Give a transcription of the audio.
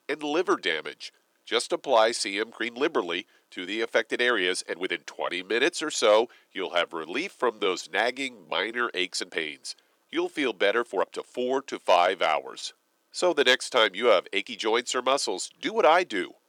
and liver damage? Just apply CM Cream liberally. To the affected areas, and within 20 minutes or so, you'll have relief from those nagging, minor aches and pains. You'll feel better for up to four to five hours. So, the next time you have achy joints or muscles, do what I do